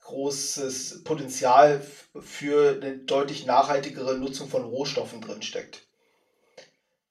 großes Potenzial für eine deutlich nachhaltigere Nutzung von Rohstoffen drin steckt.